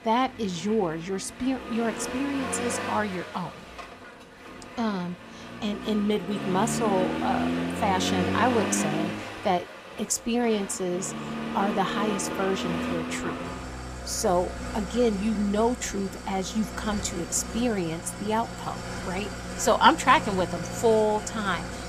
that is yours. Your spirit, your experiences are your own. Um, and in midweek muscle uh, fashion, I would say that experiences are the highest version of your truth. So again you know truth as you've come to experience the outcome, right? So I'm tracking with them full time.